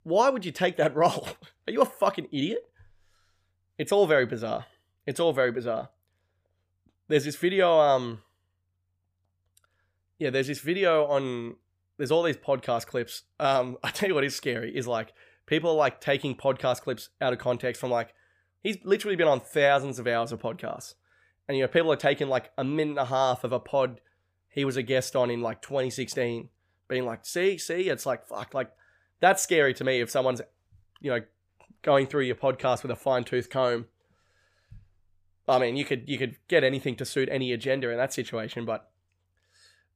why would you take that role? Are you a fucking idiot? It's all very bizarre. It's all very bizarre. There's this video, um, yeah, there's this video on. There's all these podcast clips. Um, I tell you what is scary is like people are like taking podcast clips out of context from like. He's literally been on thousands of hours of podcasts. And, you know, people are taking like a minute and a half of a pod he was a guest on in like 2016, being like, see, see, it's like, fuck. Like, that's scary to me if someone's, you know, going through your podcast with a fine tooth comb. I mean you could you could get anything to suit any agenda in that situation but